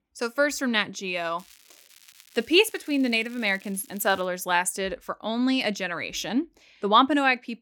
So first from Nat Geo. The peace between the Native Americans and settlers lasted for only a generation. The Wampanoag